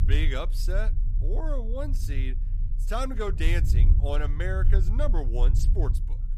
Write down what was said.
big upset or a one seed it's time to go dancing on america's number one sports book